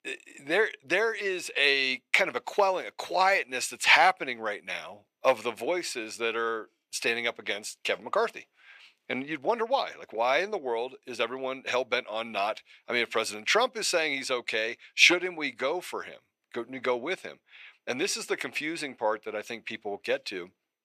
there, there is a kind of a quelling, a quietness that's happening right now of the voices that are standing up against Kevin McCarthy. And you'd wonder why. Like, why in the world is everyone hell bent on not? I mean, if President Trump is saying he's okay, shouldn't we go for him? Couldn't we go with him? And this is the confusing part that I think people get to